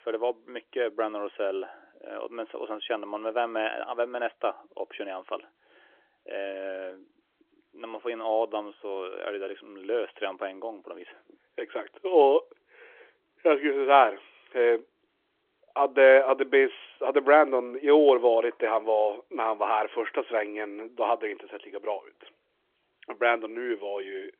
För det var mycket Brenner och O'Sell. Eh, och, och sen så kände man, med vem, är, vem är nästa option i anfall? Eh, när man får in Adam så är det där liksom löst på en gång på något vis. Exakt. Och jag skulle säga så här. Eh, hade, hade, Bis, hade Brandon i år varit det han var när han var här första svängen, då hade det inte sett lika bra ut. Och Brandon nu var ju...